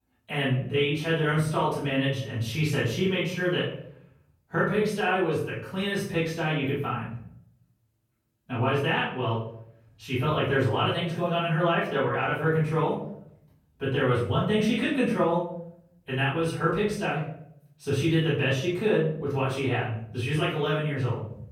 And they each had their own stall to manage. And she said she made sure that her pigsty was the cleanest pigsty you could find. Now, why is that? Well, she felt like there's a lot of things going on in her life that were out of her control. But there was one thing she could control, and that was her pigsty. So she did the best she could with what she had. So she was like 11 years old.